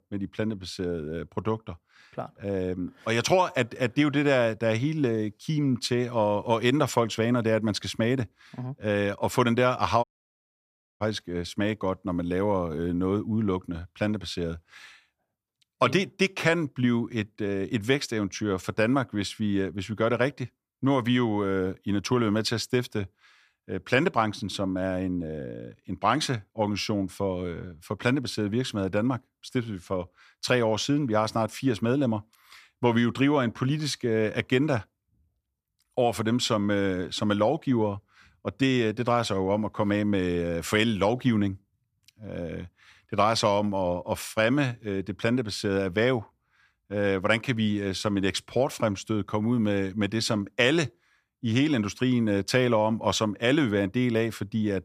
med de plantebaserede produkter. Æm, og jeg tror, at, at det er jo det der, der er hele kimen til at, at ændre folks vaner, det er, at man skal smage det, uh-huh. og få den der aha-oplevelse faktisk smage godt, når man laver noget udelukkende plantebaseret. Og yeah. det, det kan blive et et væksteventyr for Danmark, hvis vi, hvis vi gør det rigtigt. Nu er vi jo øh, i Naturlivet med til at stifte øh, Plantebranchen, som er en, øh, en brancheorganisation for, øh, for plantebaserede virksomheder i Danmark. Det vi for tre år siden. Vi har snart 80 medlemmer. Hvor vi jo driver en politisk øh, agenda over for dem, som, øh, som er lovgivere. Og det, øh, det drejer sig jo om at komme af med øh, forældrelovgivning. Øh, det drejer sig om at, at fremme øh, det plantebaserede erhverv. Hvordan kan vi som et eksportfremstød komme ud med det, som alle i hele industrien taler om, og som alle vil være en del af, fordi at